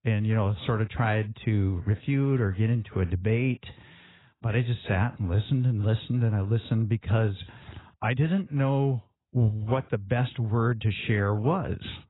and, you know, sort of tried to refute or get into a debate. But I just sat and listened and listened and I listened because. I didn't know what the best word to share was,